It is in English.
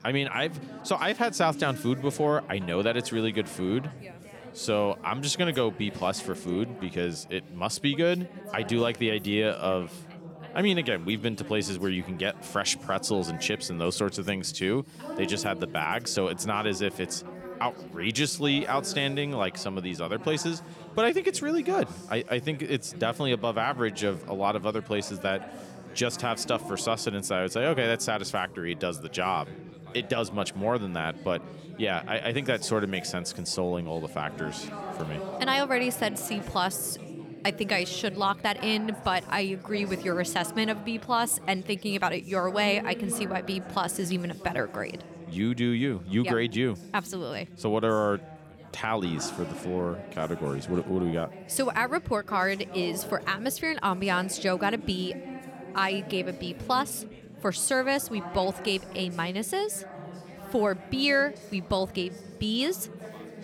I mean, I've so I've had Southdown food before. I know that it's really good food. Yeah. So I'm just gonna go B plus for food because it must be good. I do like the idea of. I mean, again, we've been to places where you can get fresh pretzels and chips and those sorts of things too. They just had the bag, so it's not as if it's outrageously outstanding like some of these other places, but I think it's really good. I, I think it's definitely above average of a lot of other places that just have stuff for sustenance. That I would say, okay, that's satisfactory. It does the job. It does much more than that. But yeah, I, I think that sort of makes sense consoling all the factors for me. And I already said C plus, I think I should lock that in, but I agree with your assessment of B plus and thinking about it your way, I can see why B plus is even a better grade. You do you, you yep. grade you absolutely, so what are our tallies for the four categories what what do we got? So, our report card is for atmosphere and ambiance, Joe got a B. I gave a B plus for service, we both gave a minuses for beer, we both gave B's,